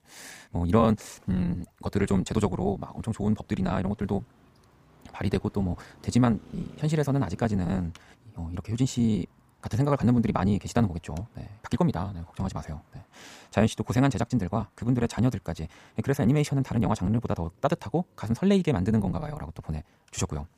뭐, 이런, 음, 것들을 좀 제도적으로 막 엄청 좋은 법들이나 이런 것들도 발의되고 또 뭐, 되지만, 이, 현실에서는 아직까지는, 어, 이렇게 효진 씨 같은 생각을 갖는 분들이 많이 계시다는 거겠죠. 네. 바뀔 겁니다. 네. 걱정하지 마세요. 네. 자연 씨도 고생한 제작진들과 그분들의 자녀들까지, 그래서 애니메이션은 다른 영화 장르보다 더 따뜻하고 가슴 설레게 만드는 건가 봐요. 라고 또 보내주셨고요.